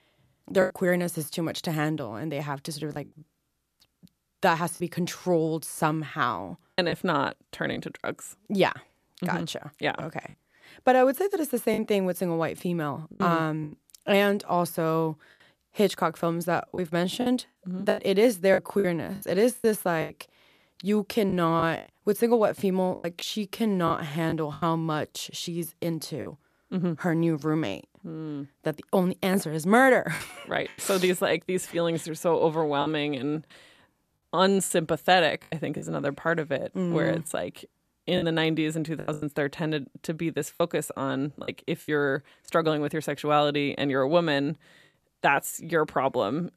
their queerness is too much to handle and they have to sort of like... That has to be controlled somehow. And if not, turning to drugs. Yeah. Gotcha. Mm-hmm. Yeah. Okay. But I would say that it's the same thing with Single White Female mm-hmm. um, and also Hitchcock films that we've mentioned, mm-hmm. that it is their queerness. It is this, like, you cannot, with Single White Female, like, she cannot handle how much she's into mm-hmm. her new roommate, mm-hmm. that the only answer is murder. right. So these, like, these feelings are so overwhelming and, Unsympathetic, I think, is another part of it mm. where it's like in the 90s and 2000s, there tended to be this focus on like if you're struggling with your sexuality and you're a woman, that's your problem